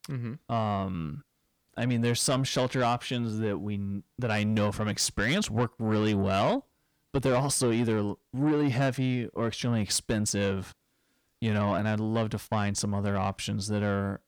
Mm-hmm. Um, I mean there's some shelter options that we that I know from experience work really well but they're also either really heavy or extremely expensive you know and I'd love to find some other options that are